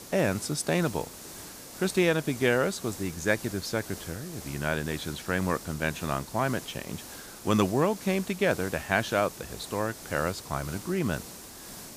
and sustainable. Christiana Figueres was the executive secretary of the United Nations Framework Convention on Climate Change when the world came together to hash out the historic Paris Climate Agreement.